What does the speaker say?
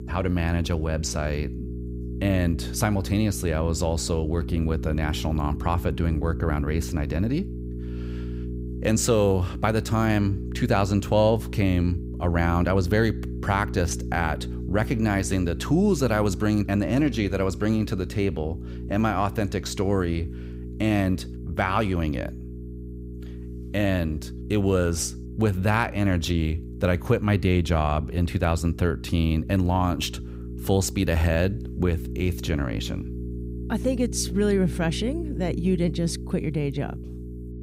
how to manage a website. And simultaneously, I was also working with a national nonprofit doing work around race and identity. And so by the time 2012 came around, I was very practiced at recognizing the tools that I was bringing and the energy that I was bringing to the table and my authentic story. And valuing it. And it was with that energy that I quit my day job in 2013 and launched full speed ahead with Eighth Generation. I think it's really refreshing that you didn't just quit your day job.